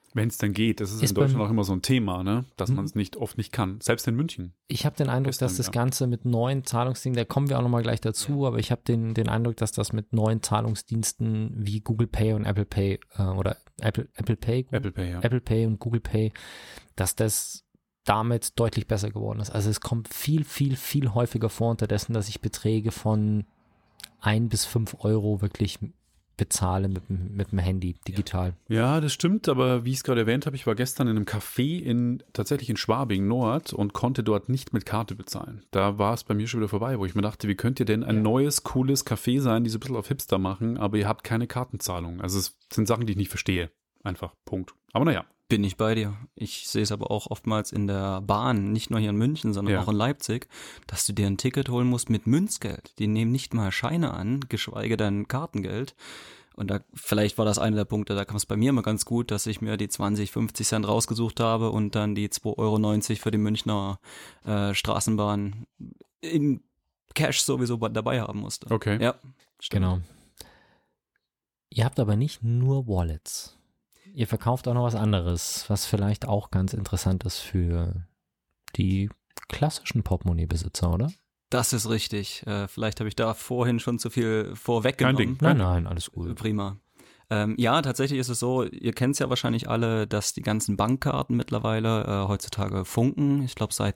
Wenn es dann geht, das ist, ist in Deutschland auch immer so ein Thema, ne? Dass m- man es nicht oft nicht kann. Selbst in München. Ich habe den Eindruck, dass dann, das ja. Ganze mit neuen Zahlungsdiensten, da kommen wir auch nochmal gleich dazu, ja. aber ich habe den, den Eindruck, dass das mit neuen Zahlungsdiensten wie Google Pay und Apple Pay äh, oder Apple Apple Pay Apple Pay, ja. Apple Pay und Google Pay, dass das damit deutlich besser geworden ist. Also es kommt viel, viel, viel häufiger vor unterdessen, dass ich Beträge von ein bis fünf Euro wirklich bezahle mit, mit dem Handy digital. Ja, ja das stimmt. Aber wie ich es gerade erwähnt habe, ich war gestern in einem Café in tatsächlich in Schwabing Nord und konnte dort nicht mit Karte bezahlen. Da war es bei mir schon wieder vorbei, wo ich mir dachte, wie könnt ihr denn ein ja. neues cooles Café sein, die so ein bisschen auf Hipster machen, aber ihr habt keine Kartenzahlung. Also es sind Sachen, die ich nicht verstehe, einfach Punkt. Aber naja. Bin ich bei dir. Ich sehe es aber auch oftmals in der Bahn, nicht nur hier in München, sondern ja. auch in Leipzig, dass du dir ein Ticket holen musst mit Münzgeld. Die nehmen nicht mal Scheine an, geschweige denn Kartengeld. Und da vielleicht war das einer der Punkte, da kam es bei mir immer ganz gut, dass ich mir die 20, 50 Cent rausgesucht habe und dann die 2,90 Euro für die Münchner äh, Straßenbahn in Cash sowieso bei, dabei haben musste. Okay. Ja, stimmt. Genau. Ihr habt aber nicht nur Wallets. Ihr verkauft auch noch was anderes, was vielleicht auch ganz interessant ist für die klassischen Portemonnaie-Besitzer, oder? Das ist richtig. Vielleicht habe ich da vorhin schon zu viel vorweggenommen. Nein, Ding. Nein, nein, nein, alles gut. Cool. Prima. Ja, tatsächlich ist es so, ihr kennt es ja wahrscheinlich alle, dass die ganzen Bankkarten mittlerweile äh, heutzutage funken. Ich glaube,